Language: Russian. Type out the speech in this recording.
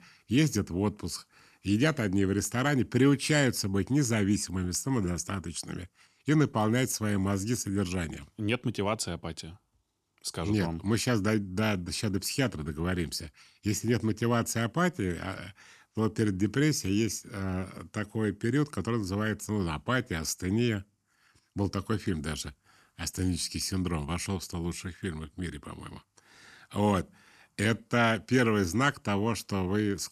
ездят в отпуск, едят одни в ресторане, приучаются быть независимыми, самодостаточными и наполнять свои мозги содержанием. Нет мотивации апатии, скажу нет, вам. Мы сейчас до, до, до, до психиатра договоримся. Если нет мотивации апатии, а, то вот перед депрессией есть а, такой период, который называется ну, апатия, астения. Был такой фильм даже, Астенический синдром, вошел в 100 лучших фильмов в мире, по-моему. Вот. Это первый знак того, что вы